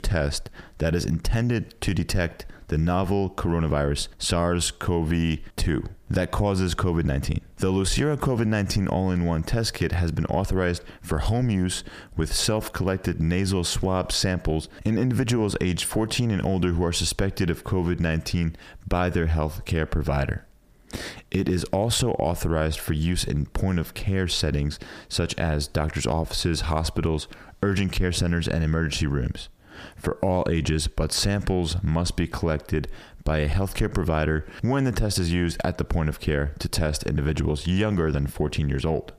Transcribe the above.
test that is intended to detect the novel coronavirus SARS-CoV-2 that causes COVID-19. The Lucira COVID-19 all-in-one test kit has been authorized for home use with self-collected nasal swab samples in individuals aged 14 and older who are suspected of COVID-19 by their healthcare provider. It is also authorized for use in point-of-care settings such as doctors' offices, hospitals, urgent care centers, and emergency rooms for all ages, but samples must be collected by a healthcare provider when the test is used at the point of care to test individuals younger than 14 years old.